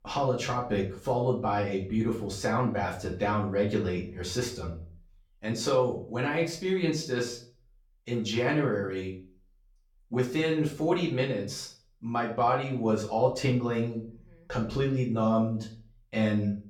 holotropic, followed by a beautiful sound bath to down regulate mm-hmm. your system. And so, when I experienced this in January, within 40 minutes, my body was all tingling, mm-hmm. completely numbed, and